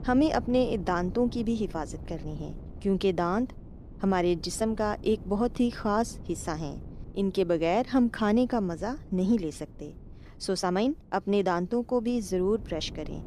ہمیں اپنے دانتوں کی بھی حفاظت کرنی ہے کیونکہ دانت ہمارے جسم کا ایک بہت ہی خاص حصہ ہیں ان کے بغیر ہم کھانے کا مزہ نہیں لے سکتے سامین اپنے دانتوں کو بھی ضرور برش کریں